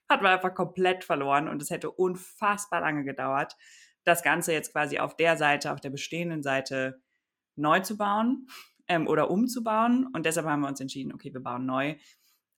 hat man einfach komplett verloren und es hätte unfassbar lange gedauert, das Ganze jetzt quasi auf der Seite, auf der bestehenden Seite neu zu bauen ähm, oder umzubauen. Und deshalb haben wir uns entschieden, okay, wir bauen neu.